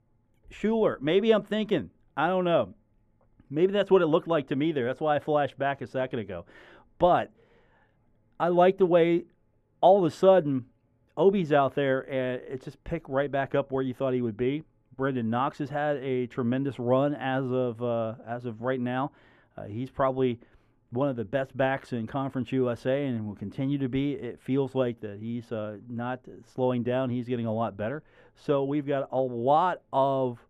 Schuler. Maybe I'm thinking i don't know maybe that's what it looked like to me there that's why i flashed back a second ago but i like the way all of a sudden obie's out there and it just picked right back up where you thought he would be brendan knox has had a tremendous run as of uh, as of right now uh, he's probably one of the best backs in conference usa and will continue to be it feels like that he's uh, not slowing down he's getting a lot better so we've got a lot of